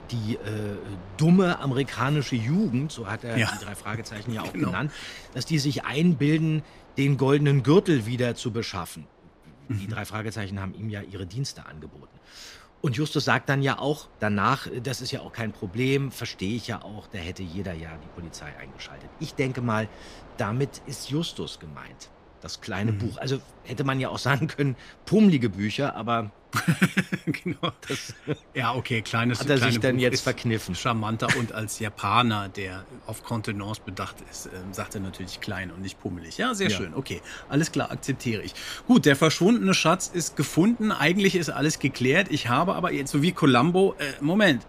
die äh, dumme amerikanische Jugend, so hat er ja. die drei Fragezeichen ja auch genau. genannt, dass die sich einbilden, den goldenen Gürtel wieder zu beschaffen. Die drei Fragezeichen haben ihm ja ihre Dienste angeboten. Und Justus sagt dann ja auch danach, das ist ja auch kein Problem, verstehe ich ja auch, da hätte jeder ja die Polizei eingeschaltet. Ich denke mal, damit ist Justus gemeint. Das kleine hm. Buch. Also hätte man ja auch sagen können, pummelige Bücher, aber. ja, okay, kleines Buch. Hat er sich, sich dann jetzt verkniffen. Charmanter und als Japaner, der auf Contenance bedacht ist, äh, sagt er natürlich klein und nicht pummelig. Ja, sehr ja. schön. Okay, alles klar, akzeptiere ich. Gut, der verschwundene Schatz ist gefunden. Eigentlich ist alles geklärt. Ich habe aber jetzt, so wie Columbo, äh, Moment,